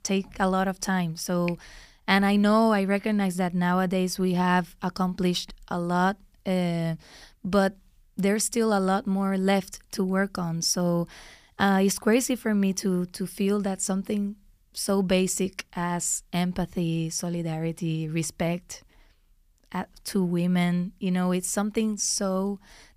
take a lot of time so and i know i recognize that nowadays we have accomplished a lot uh, but there's still a lot more left to work on so uh, it's crazy for me to to feel that something so basic as empathy solidarity respect to women. You know, it's something so